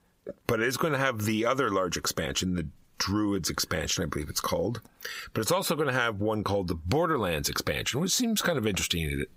But it is going to have the other large expansion, the Druids expansion, I believe it's called. But it's also going to have one called the Borderlands expansion, which seems kind of interesting.